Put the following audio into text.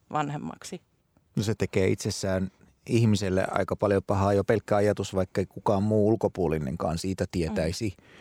vanhemmaksi. No se tekee itsessään ihmiselle aika paljon pahaa jo pelkkä ajatus, vaikka ei kukaan muu ulkopuolinenkaan siitä tietäisi.